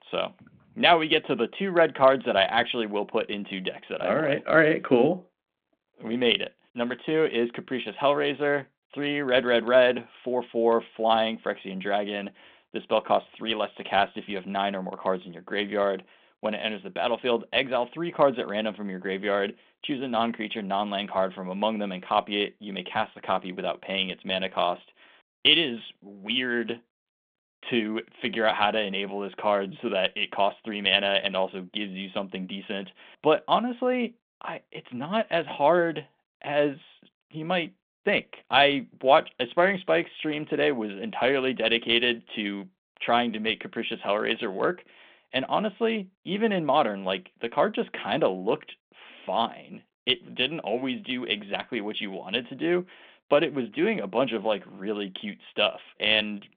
So now we get to the two red cards that i actually will put into decks that i all play. right all right cool we made it number two is capricious hellraiser three red red red four four flying frexian dragon This spell costs three less to cast if you have nine or more cards in your graveyard when it enters the battlefield exile three cards at random from your graveyard choose a non-creature non-land card from among them and copy it you may cast the copy without paying its mana cost it is weird to figure out how to enable this card so that it costs three mana and also gives you something decent. But honestly, i it's not as hard as you might think. I watched Aspiring Spikes stream today was entirely dedicated to trying to make Capricious Hellraiser work. And honestly, even in modern, like the card just kind of looked fine it didn't always do exactly what you wanted to do but it was doing a bunch of like really cute stuff and